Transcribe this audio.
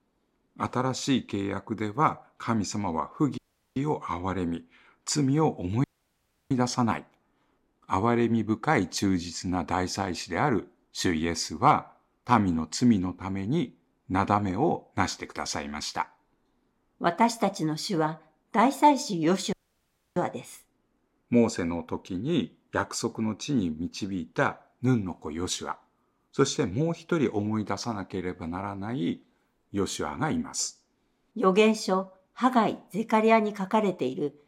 。新しい契約では神様は不義を憐れみ、罪を思い出さない。憐れみ深い忠実な大祭司である主イエスは民の罪のためになだめをなしてくださいました。私たちの主は大祭司ヨシュアです。モーセの時に約束の地に導いたヌンノコヨシュア。そしてもう一人思い出さなければならないヨシュアがいます。預言書、ハガイ・ゼカリアに書かれている